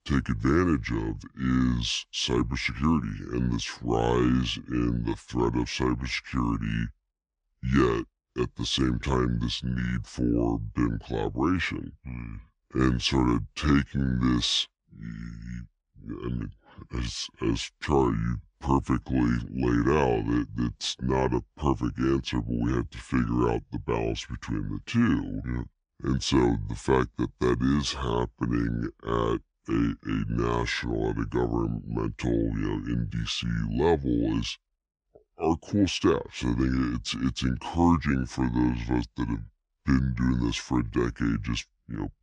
take advantage of is cybersecurity and this rise in the threat of cybersecurity. Yet at the same time, this need for BIM collaboration hmm. and sort of taking this—I mean, as as Charlie you perfectly laid out—it's it, not a perfect answer, but we have to figure out the balance between the two. Yep. And so the fact that that is happening at a, a national, at a governmental, you know, in DC level is our cool staff. So I think it's it's encouraging for those of us that have been doing this for a decade, just, you know,